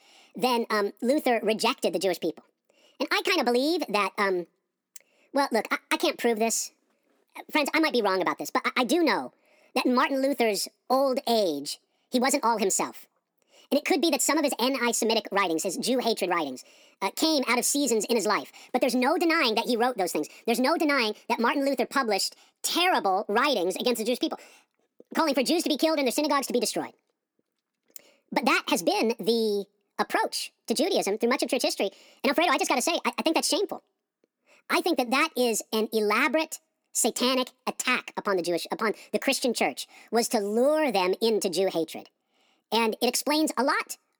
then um, Luther rejected the Jewish people. And I kind of believe that, um, well, look, I, I can't prove this. Friends, I might be wrong about this, but I, I do know that in Martin Luther's old age, he wasn't all himself. And it could be that some of his anti Semitic writings, his Jew hatred writings, uh, came out of seasons in his life. But there's no denying that he wrote those things. There's no denying that Martin Luther published terrible writings against the Jewish people, calling for Jews to be killed and their synagogues to be destroyed. But that has been the approach to Judaism through much of church history. And Alfredo, I just got to say, I, I think that's shameful. I think that that is an elaborate satanic attack upon the Jewish, upon the Christian church, was to lure them into Jew hatred. And it explains a lot